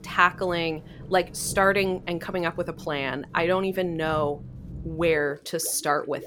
tackling like starting and coming up with a plan i don't even know where to start with